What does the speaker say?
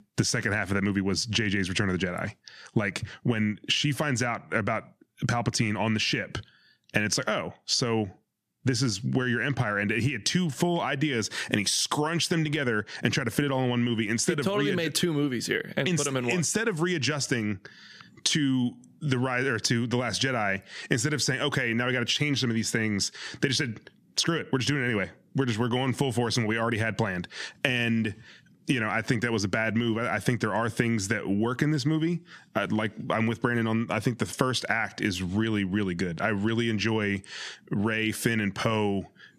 the second half of that movie was JJ's Return of the Jedi. Like when she finds out about Palpatine on the ship, and it's like, oh, so this is where your empire ended. He had two full ideas and he scrunched them together and tried to fit it all in one movie. Instead he totally of totally read- made two movies here and ins- put them in one. Instead of readjusting to the ry- or to The Last Jedi, instead of saying, Okay, now we gotta change some of these things, they just said, Screw it, we're just doing it anyway we're just we're going full force on what we already had planned and you know i think that was a bad move i, I think there are things that work in this movie I'd like i'm with brandon on i think the first act is really really good i really enjoy ray finn and poe